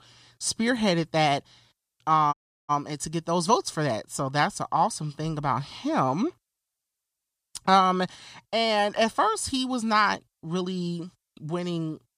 spearheaded that, um and to get those votes for that. So that's an awesome thing about him. Um, and at first, he was not really winning